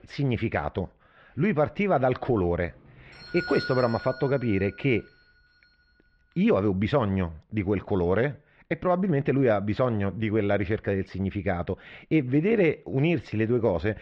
significato, lui partiva dal colore e questo però mi ha fatto capire che io avevo bisogno di quel colore e probabilmente lui ha bisogno di quella ricerca del significato e vedere unirsi le due cose